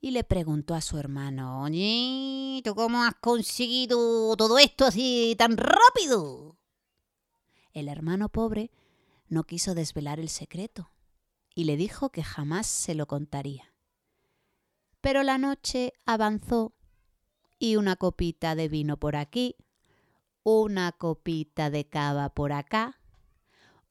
Y le preguntó a su hermano, Oñito, ¿cómo has conseguido todo esto así tan rápido? El hermano pobre no quiso desvelar el secreto y le dijo que jamás se lo contaría. Pero la noche avanzó y una copita de vino por aquí, una copita de cava por acá,